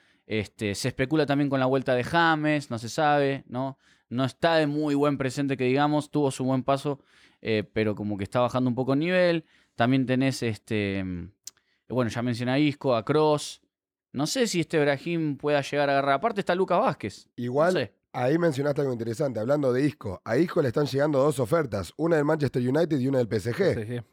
este, se especula también con la vuelta de James, no se sabe, no, no está de muy buen presente, que digamos, tuvo su buen paso, eh, pero como que está bajando un poco el nivel. También tenés, este, bueno, ya mencioné a Isco, a Cross. No sé si este Brahim pueda llegar a agarrar. Aparte está Lucas Vázquez. Igual. No sé. Ahí mencionaste algo interesante, hablando de Isco. A Isco le están ah. llegando dos ofertas, una del Manchester United y una del PSG. Sí,